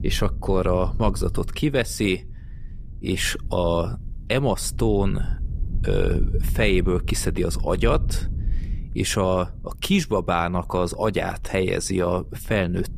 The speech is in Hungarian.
És akkor a magzatot kiveszi, és a Emma Stone ö, fejéből kiszedi az agyat, és a, a kisbabának az agyát helyezi a felnőtt